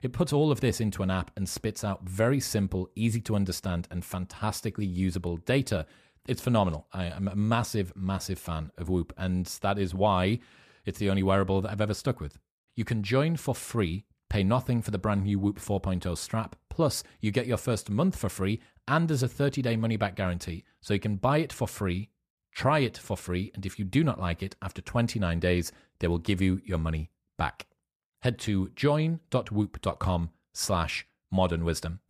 It puts all of this into an app and spits out very simple, easy to understand, and fantastically usable data. It's phenomenal. I am a massive, massive fan of Whoop, and that is why it's the only wearable that I've ever stuck with. You can join for free pay nothing for the brand new whoop 4.0 strap plus you get your first month for free and there's a 30-day money-back guarantee so you can buy it for free try it for free and if you do not like it after 29 days they will give you your money back head to join.whoop.com slash modern wisdom